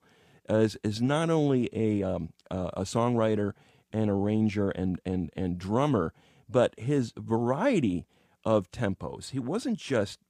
is not only a, um, uh, a songwriter and arranger and, and, and drummer, but his variety of tempos. he wasn't just